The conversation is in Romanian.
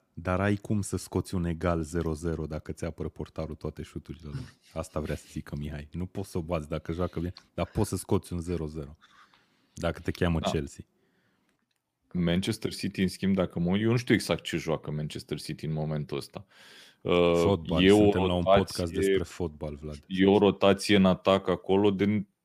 dar ai cum să scoți un egal 0-0 dacă ți apără portarul toate șuturile lor. Asta vrea să zică Mihai. Nu poți să o bați dacă joacă bine, dar poți să scoți un 0-0 dacă te cheamă da. Chelsea. Manchester City, în schimb, dacă mă eu nu știu exact ce joacă Manchester City în momentul ăsta. Eu uh, e suntem o rotație, la un podcast despre fotbal, Vlad. E o rotație în atac acolo, de,